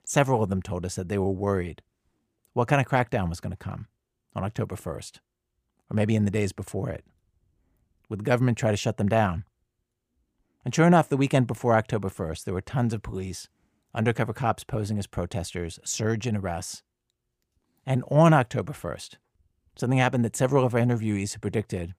several of them told us that they were worried what kind of crackdown was gonna come on October first, or maybe in the days before it. Would the government try to shut them down? And sure enough, the weekend before October first, there were tons of police, undercover cops posing as protesters, a surge in arrests. And on October first, something happened that several of our interviewees had predicted